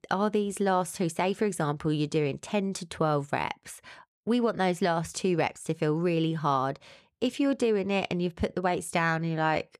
are these last two say for example you're doing 10 to 12 reps we want those last two reps to feel really hard if you're doing it and you've put the weights down and you're like